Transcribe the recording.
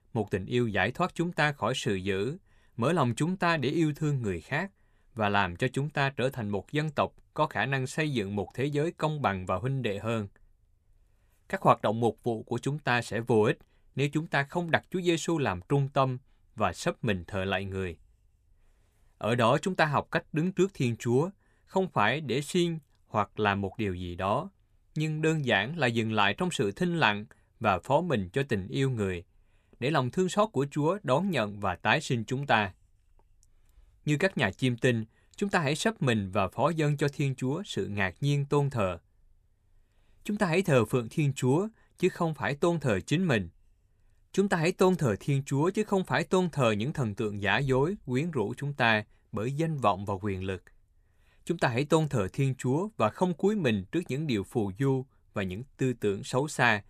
một tình yêu giải thoát chúng ta khỏi sự giữ, mở lòng chúng ta để yêu thương người khác và làm cho chúng ta trở thành một dân tộc có khả năng xây dựng một thế giới công bằng và huynh đệ hơn. Các hoạt động mục vụ của chúng ta sẽ vô ích nếu chúng ta không đặt Chúa Giêsu làm trung tâm và sắp mình thờ lại người. Ở đó chúng ta học cách đứng trước Thiên Chúa, không phải để xin hoặc làm một điều gì đó, nhưng đơn giản là dừng lại trong sự thinh lặng và phó mình cho tình yêu người, để lòng thương xót của Chúa đón nhận và tái sinh chúng ta. Như các nhà chiêm tinh, chúng ta hãy sắp mình và phó dân cho Thiên Chúa sự ngạc nhiên tôn thờ. Chúng ta hãy thờ phượng Thiên Chúa, chứ không phải tôn thờ chính mình. Chúng ta hãy tôn thờ Thiên Chúa chứ không phải tôn thờ những thần tượng giả dối quyến rũ chúng ta bởi danh vọng và quyền lực. Chúng ta hãy tôn thờ Thiên Chúa và không cúi mình trước những điều phù du và những tư tưởng xấu xa,